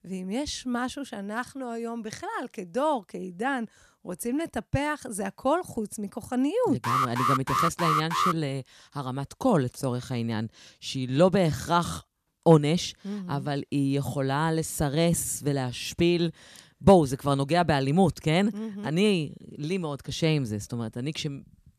ואם יש משהו שאנחנו היום בכלל, כדור, כעידן, רוצים לטפח, זה הכל חוץ מכוחניות. לגמרי, אני גם מתייחסת לעניין של הרמת קול לצורך העניין, שהיא לא בהכרח עונש, אבל היא יכולה לסרס ולהשפיל. בואו, זה כבר נוגע באלימות, כן? אני, לי מאוד קשה עם זה. זאת אומרת, אני